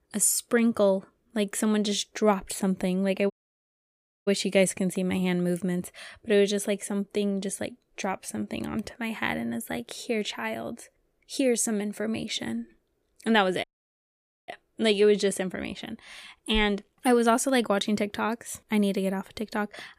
a sprinkle, like someone just dropped something. Like, I wish you guys can see my hand movements, but it was just like something just like dropped something onto my head and it's like, here, child, here's some information. And that was it. Like, it was just information. And I was also like watching TikToks. I need to get off of TikTok.